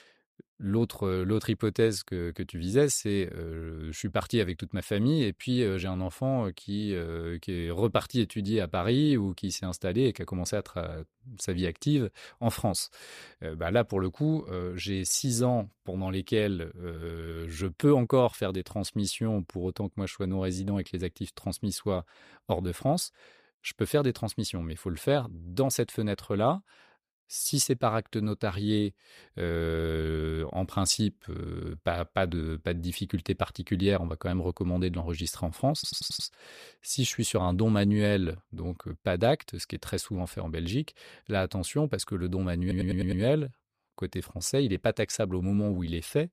L'autre, l'autre hypothèse que, que tu visais, c'est euh, « je suis parti avec toute ma famille et puis euh, j'ai un enfant qui, euh, qui est reparti étudier à Paris ou qui s'est installé et qui a commencé à être sa vie active en France. Euh, bah là, pour le coup, euh, j'ai six ans pendant lesquels euh, je peux encore faire des transmissions pour autant que moi je sois non-résident et que les actifs transmis soient hors de France. Je peux faire des transmissions, mais il faut le faire dans cette fenêtre-là si c'est par acte notarié euh, en principe, euh, pas, pas de, pas de difficulté particulière, on va quand même recommander de l'enregistrer en France. Si je suis sur un don manuel donc pas d'acte, ce qui est très souvent fait en Belgique, là attention parce que le don manuel, côté français, il n'est pas taxable au moment où il est fait,